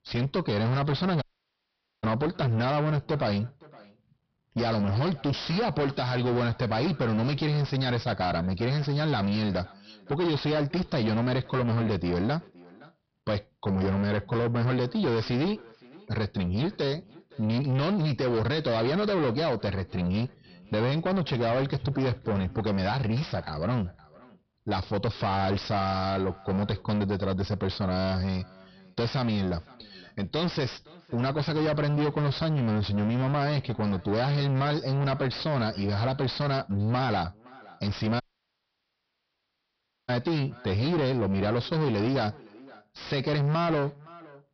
Siento que eres una persona que no aportas nada bueno a este país. Y a lo mejor tú sí aportas algo bueno a este país, pero no me quieres enseñar esa cara. Me quieres enseñar la mierda. Porque yo soy artista y yo no merezco lo mejor de ti, ¿verdad? Pues como yo no merezco lo mejor de ti, yo decidí restringirte. Ni, no, ni te borré, todavía no te he bloqueado, te restringí. De vez en cuando chequeaba a ver qué estupidez pones, porque me da risa, cabrón. La foto falsa, lo, cómo te escondes detrás de ese personaje, toda esa mierda. Entonces, una cosa que yo he aprendido con los años y me lo enseñó mi mamá, es que cuando tú veas el mal en una persona y veas a la persona mala encima de ti, te gire, lo mire a los ojos y le diga, sé que eres malo,